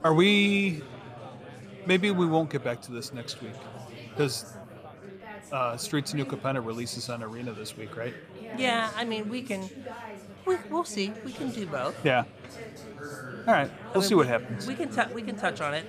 are we maybe we won't get back to this next week cuz uh Streets of New Capena releases on Arena this week, right? Yeah, I mean, we can we we'll see. We can do both. Yeah. All right. Uh, we'll I mean, see we, what happens. We can t- we can touch on it.